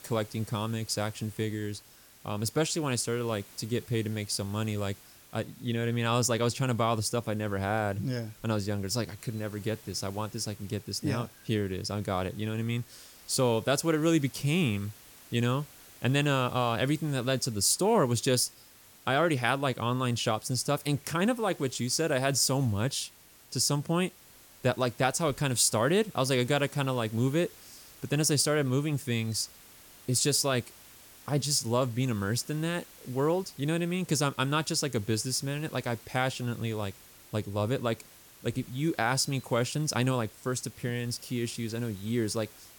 collecting comics action figures um especially when i started like to get paid to make some money like I, you know what i mean i was like i was trying to buy all the stuff i never had yeah when i was younger it's like i could never get this i want this i can get this now yeah. here it is i got it you know what i mean so that's what it really became you know and then uh, uh everything that led to the store was just i already had like online shops and stuff and kind of like what you said i had so much to some point that like that's how it kind of started i was like i gotta kind of like move it but then as i started moving things it's just like I just love being immersed in that world. You know what I mean? Because I'm, I'm not just like a businessman in it. Like I passionately like like love it. Like like if you ask me questions, I know like first appearance key issues. I know years. Like